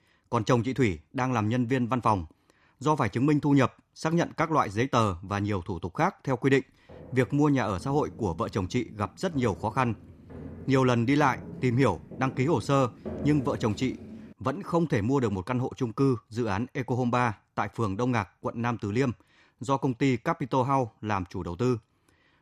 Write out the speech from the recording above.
Còn chồng chị Thủy đang làm nhân viên văn phòng, do phải chứng minh thu nhập, xác nhận các loại giấy tờ và nhiều thủ tục khác theo quy định, việc mua nhà ở xã hội của vợ chồng chị gặp rất nhiều khó khăn. Nhiều lần đi lại tìm hiểu, đăng ký hồ sơ nhưng vợ chồng chị vẫn không thể mua được một căn hộ chung cư dự án Ecohome 3 tại phường Đông Ngạc, quận Nam Từ Liêm, do công ty Capital House làm chủ đầu tư.